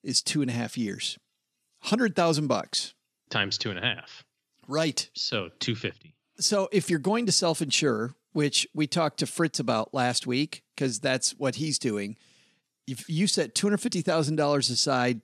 is two and a half years. 100,000 bucks. Times two and a half. Right. So 250. So if you're going to self insure, which we talked to fritz about last week because that's what he's doing if you set $250000 aside